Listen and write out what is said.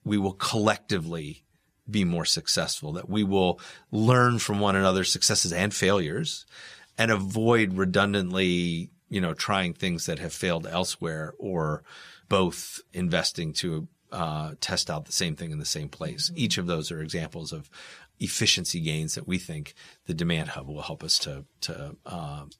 we will collectively be more successful that we will learn from one another's successes and failures and avoid redundantly you know trying things that have failed elsewhere or both investing to uh, test out the same thing in the same place. Mm-hmm. each of those are examples of. Efficiency gains that we think the demand hub will help us to to uh,